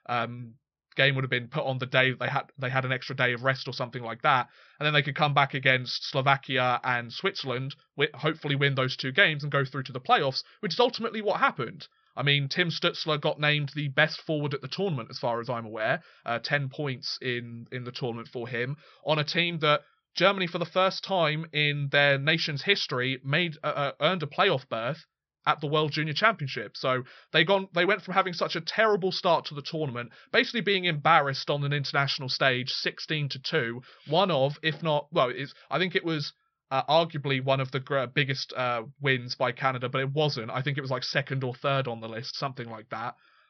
um, game would have been put on the day that they had they had an extra day of rest or something like that and then they could come back against slovakia and switzerland hopefully win those two games and go through to the playoffs which is ultimately what happened i mean tim stutzler got named the best forward at the tournament as far as i'm aware uh, 10 points in in the tournament for him on a team that Germany for the first time in their nation's history made uh, uh, earned a playoff berth at the World Junior Championship. So they gone they went from having such a terrible start to the tournament, basically being embarrassed on an international stage 16 to 2, one of if not well it's, I think it was uh, arguably one of the biggest uh, wins by Canada but it wasn't. I think it was like second or third on the list, something like that.